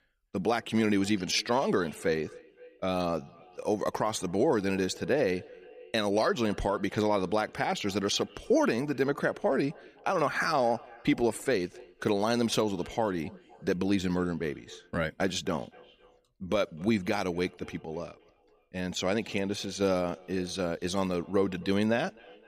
the black community was even stronger in faith uh, over across the board than it is today, and largely in part because a lot of the black pastors that are supporting the Democrat Party, I don't know how people of faith could align themselves with a party that believes in murdering babies. Right. I just don't but we've got to wake the people up and so i think candace is uh, is uh, is on the road to doing that